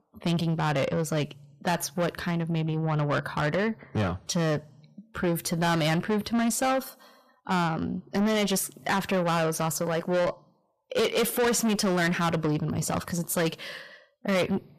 thinking about it it was like that's what kind of made me want to work harder yeah to prove to them and prove to myself um and then i just after a while i was also like well it, it forced me to learn how to believe in myself because it's like all right